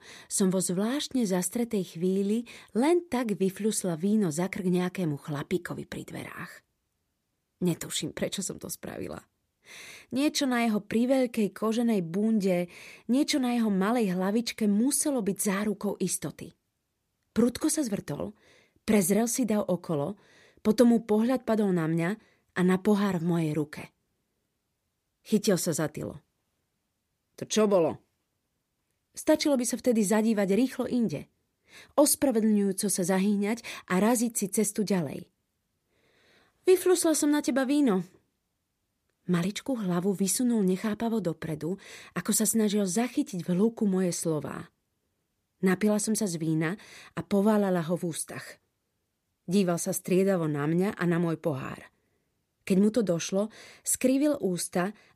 som vo zvláštne zastretej chvíli len tak vyflusla víno za krk nejakému chlapíkovi pri dverách. Netuším, prečo som to spravila. Niečo na jeho veľkej koženej bunde, niečo na jeho malej hlavičke muselo byť zárukou istoty. Prudko sa zvrtol, prezrel si dal okolo, potom mu pohľad padol na mňa a na pohár v mojej ruke. Chytil sa za tylo. To čo bolo? Stačilo by sa vtedy zadívať rýchlo inde, ospravedlňujúco sa zahýňať a raziť si cestu ďalej. Vyflusla som na teba víno. Maličku hlavu vysunul nechápavo dopredu, ako sa snažil zachytiť v hľuku moje slová. Napila som sa z vína a poválala ho v ústach. Díval sa striedavo na mňa a na môj pohár. Keď mu to došlo, skrivil ústa